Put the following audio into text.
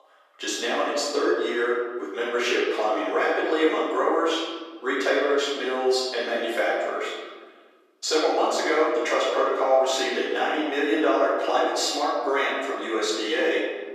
which is now in its third year with membership climbing rapidly among growers, retailers, mills, and manufacturers. Several months ago, the Trust Protocol received a $90 million Climate Smart grant from USDA